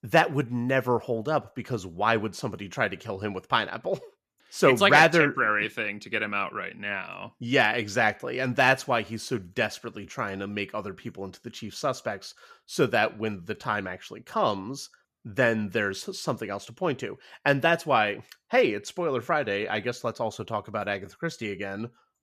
that would never hold up because why would somebody try to kill him with pineapple? so it's like rather than temporary thing to get him out right now. Yeah, exactly. And that's why he's so desperately trying to make other people into the chief suspects so that when the time actually comes, then there's something else to point to. And that's why, hey, it's spoiler Friday. I guess let's also talk about Agatha Christie again.